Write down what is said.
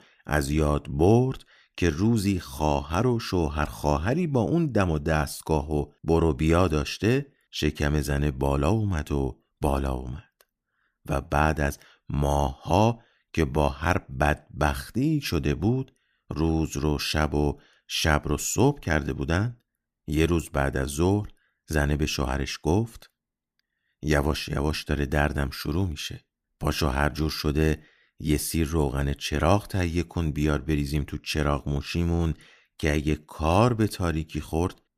از یاد برد که روزی خواهر و شوهر خواهری با اون دم و دستگاه و برو بیا داشته شکم زنه بالا اومد و بالا اومد و بعد از ماها که با هر بدبختی شده بود روز رو شب و شب رو صبح کرده بودن یه روز بعد از ظهر زنه به شوهرش گفت یواش یواش داره دردم شروع میشه پاشو هر جور شده یه سی روغن چراغ تهیه کن بیار بریزیم تو چراغ موشیمون که اگه کار به تاریکی خورد